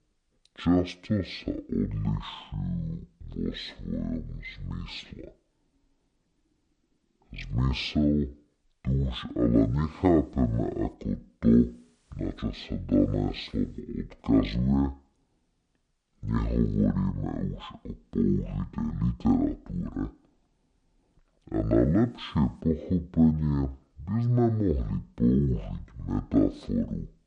často sa odlišujú vo svojom zmysle. Zmysel tu už ale nechápeme ako to, na čo sa dané slovo odkazuje, nehovoríme už o použitej literatúre a na lepšie pochopenie by sme mohli použiť metaforu